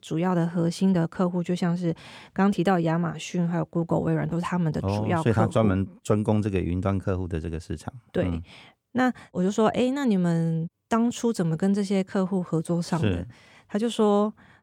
主要的核心的客户就像是刚刚提到的亚马逊、还有 Google、微软都是他们的主要客户、哦，所以他专门专攻这个云端客户的这个市场。嗯、对，那我就说，哎，那你们当初怎么跟这些客户合作上的？他就说